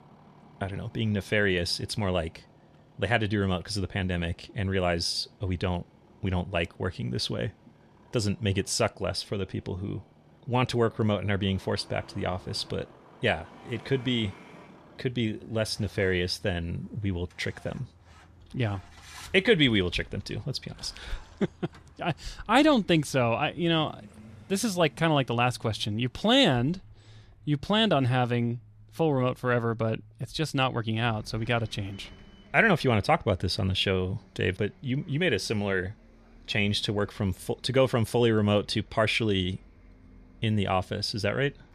I don't know, being nefarious. It's more like they had to do remote because of the pandemic and realize oh we don't we don't like working this way. doesn't make it suck less for the people who want to work remote and are being forced back to the office. But yeah, it could be could be less nefarious than we will trick them. Yeah it could be we will check them too let's be honest I, I don't think so i you know this is like kind of like the last question you planned you planned on having full remote forever but it's just not working out so we gotta change i don't know if you want to talk about this on the show dave but you you made a similar change to work from fu- to go from fully remote to partially in the office is that right